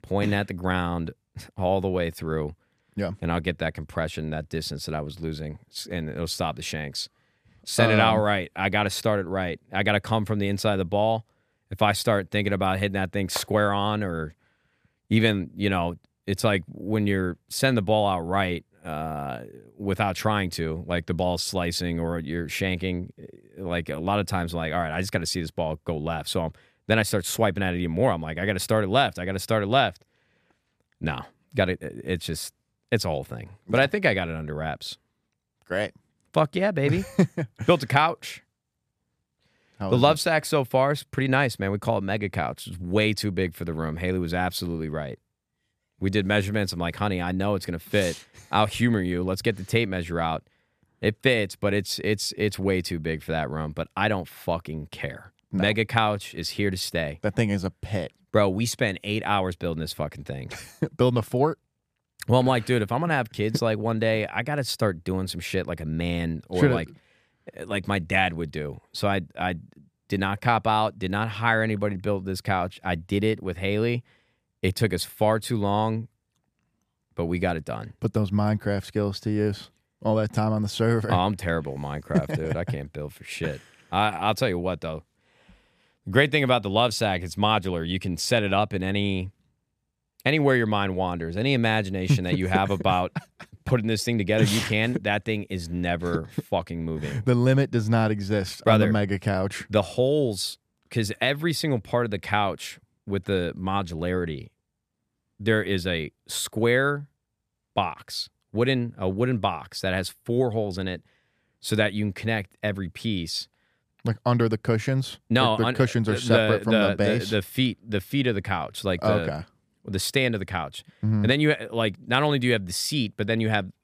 pointing at the ground all the way through. Yeah. And I'll get that compression, that distance that I was losing, and it'll stop the shanks. Send um, it out right. I got to start it right. I got to come from the inside of the ball. If I start thinking about hitting that thing square on, or even, you know, it's like when you're sending the ball out right. Uh, without trying to like the ball slicing or you're shanking, like a lot of times I'm like all right, I just got to see this ball go left. So I'm, then I start swiping at it even more. I'm like, I got to start it left. I got to start it left. No, got it. It's just it's a whole thing. But I think I got it under wraps. Great. Fuck yeah, baby. Built a couch. How the love that? sack so far is pretty nice, man. We call it mega couch. It's way too big for the room. Haley was absolutely right. We did measurements. I'm like, honey, I know it's gonna fit. I'll humor you. Let's get the tape measure out. It fits, but it's it's it's way too big for that room. But I don't fucking care. No. Mega couch is here to stay. That thing is a pit. Bro, we spent eight hours building this fucking thing. building a fort? Well, I'm like, dude, if I'm gonna have kids like one day, I gotta start doing some shit like a man or Should've... like like my dad would do. So I I did not cop out, did not hire anybody to build this couch. I did it with Haley. It took us far too long, but we got it done. Put those Minecraft skills to use all that time on the server. Oh, I'm terrible at Minecraft, dude. I can't build for shit. I, I'll tell you what though. great thing about the love sack, it's modular. You can set it up in any anywhere your mind wanders, any imagination that you have about putting this thing together, you can. That thing is never fucking moving. The limit does not exist Brother, on the mega couch. The holes, because every single part of the couch with the modularity there is a square box wooden a wooden box that has four holes in it so that you can connect every piece like under the cushions no like the un- cushions are the, separate the, from the, the base the, the feet the feet of the couch like the, okay with the stand of the couch. Mm-hmm. And then you, like, not only do you have the seat, but then you have